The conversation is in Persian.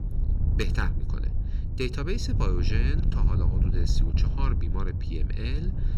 بهتر میکنه دیتابیس بایوژن تا حالا حدود 34 بیمار پی